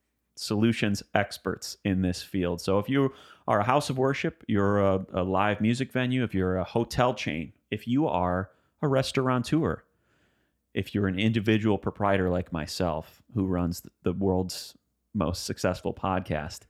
solutions experts in this field. So if you are a house of worship, you're a, a live music venue, if you're a hotel chain, if you are a restaurateur, if you're an individual proprietor like myself, who runs the world's most successful podcast,